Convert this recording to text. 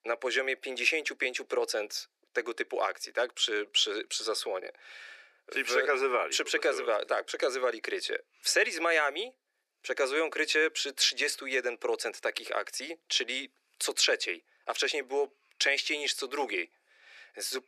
na poziomie 55% tego typu akcji, tak? przy, przy, przy zasłonie. Czyli przekazywali. Przy, przekazywa- tak, przekazywali krycie. W serii z Miami przekazują krycie przy 31% takich akcji, czyli co trzeciej, a wcześniej było częściej niż co drugiej.